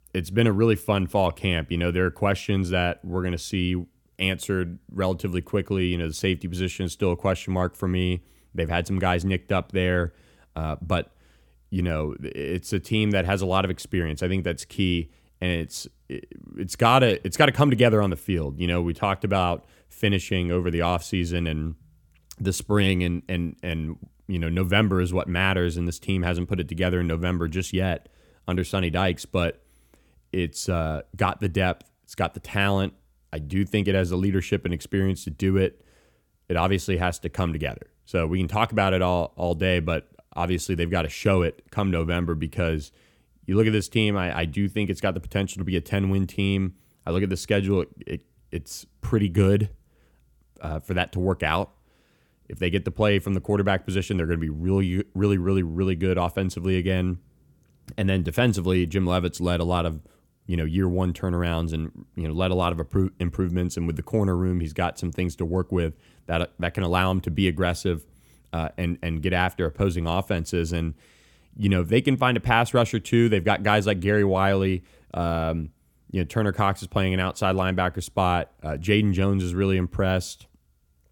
it's been a really fun fall camp you know there are questions that we're going to see answered relatively quickly you know the safety position is still a question mark for me they've had some guys nicked up there uh, but you know it's a team that has a lot of experience i think that's key and it's it's got to it's got to come together on the field you know we talked about Finishing over the off season and the spring and, and and you know November is what matters and this team hasn't put it together in November just yet under Sonny Dykes but it's uh, got the depth it's got the talent I do think it has the leadership and experience to do it it obviously has to come together so we can talk about it all all day but obviously they've got to show it come November because you look at this team I, I do think it's got the potential to be a ten win team I look at the schedule it, it, it's pretty good. Uh, for that to work out, if they get the play from the quarterback position, they're going to be really, really, really, really good offensively again. And then defensively, Jim Levitt's led a lot of, you know, year one turnarounds and you know led a lot of improvements. And with the corner room, he's got some things to work with that that can allow him to be aggressive uh, and and get after opposing offenses. And you know, if they can find a pass rusher too, they've got guys like Gary Wiley. um you know, Turner Cox is playing an outside linebacker spot. Uh, Jaden Jones is really impressed,